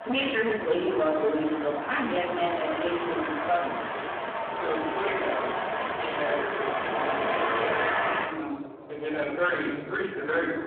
to make sure his lady love really is still behind him, and that Hades wasn't just fucking with him. So if Plato came back to us in 2019 uh-huh. and did a very re- a very